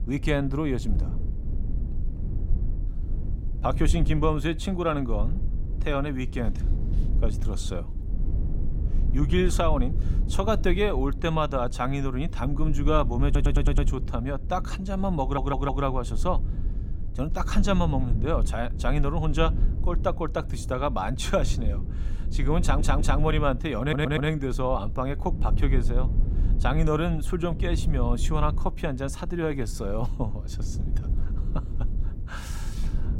위켄드로 이어집니다. 박효신 김범수의 친구라는 건 태연의 위켄드까지 들었어요. 6.145님, 처가 댁에 올 때마다 장인어른이 담금주가 몸에 좋다며 딱한 잔만 먹으라고 하셔서 저는 딱한 잔만 먹는데요. 장인어른 혼자 꼴딱꼴딱 드시다가 만취하시네요. 지금은 장모님한테 연행돼서 안방에 콕 박혀 계세요. 장인어른 술좀깨시면 시원한 커피 한잔 사드려야겠어요. 하셨습니다.